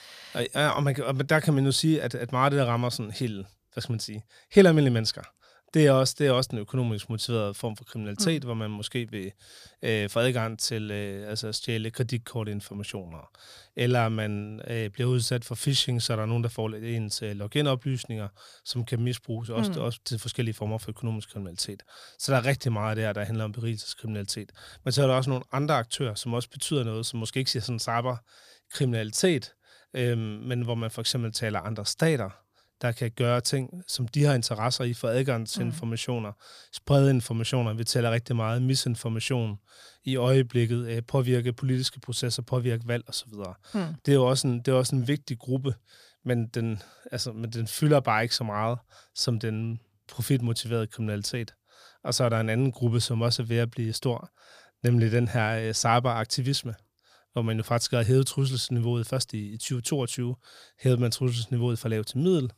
Og, og der kan man nu sige, at, at meget af det der rammer sådan helt, hvad skal man sige, helt almindelige mennesker. Det er, også, det er også en økonomisk motiveret form for kriminalitet, mm. hvor man måske vil øh, få adgang til øh, altså at stjæle kreditkortinformationer, eller man øh, bliver udsat for phishing, så er der er nogen, der får ind til øh, loginoplysninger, som kan misbruges mm. også, til, også til forskellige former for økonomisk kriminalitet. Så der er rigtig meget der, der handler om berigelseskriminalitet. Man tager, der er der også nogle andre aktører, som også betyder noget, som måske ikke siger sådan sabber kriminalitet, øh, men hvor man for eksempel taler andre stater der kan gøre ting, som de har interesser i, for adgang til mm. informationer, sprede informationer. Vi taler rigtig meget misinformation i øjeblikket, af påvirke politiske processer, påvirke valg osv. Mm. Det er jo også en, det er også en vigtig gruppe, men den, altså, men den fylder bare ikke så meget som den profitmotiverede kriminalitet. Og så er der en anden gruppe, som også er ved at blive stor, nemlig den her eh, cyberaktivisme hvor man jo faktisk har hævet trusselsniveauet først i 2022, hævede man trusselsniveauet fra lav til middel,